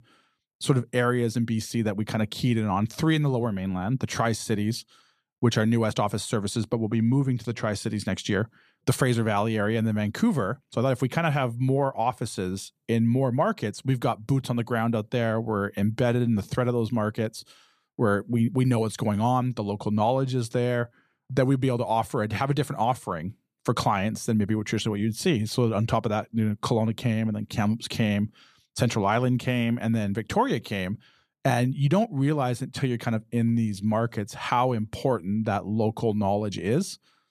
sort of areas in BC that we kind of keyed in on. Three in the Lower Mainland, the Tri Cities, which are New West office services, but we'll be moving to the Tri Cities next year. The Fraser Valley area and the Vancouver. So I thought if we kind of have more offices in more markets, we've got boots on the ground out there. We're embedded in the threat of those markets, where we we know what's going on. The local knowledge is there that we'd be able to offer and have a different offering. For clients, then maybe what you'd see. So on top of that, you know, Kelowna came and then Kamloops came, Central Island came, and then Victoria came. And you don't realize until you're kind of in these markets how important that local knowledge is.